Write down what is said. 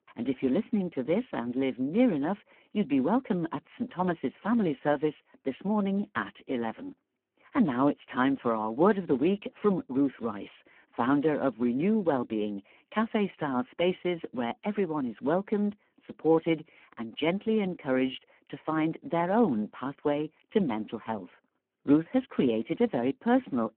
and if you're listening to this and live near enough you'd be welcome at st thomas's family service this morning at 11 and now it's time for our word of the week from ruth rice founder of renew wellbeing cafe style spaces where everyone is welcomed supported and gently encouraged to find their own pathway to mental health Ruth has created a very personal